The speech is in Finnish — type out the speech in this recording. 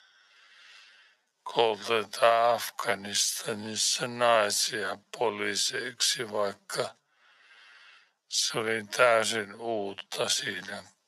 koulutetaan Afganistanissa naisia poliiseiksi, vaikka se oli täysin uutta siinä